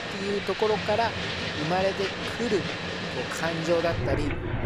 ていうところから生まれてくるこう感情だったり